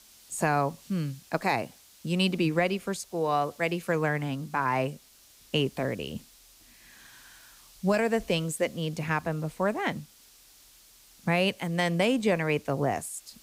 so hmm okay you need to be ready for school ready for learning by 8:30 what are the things that need to happen before then right and then they generate the list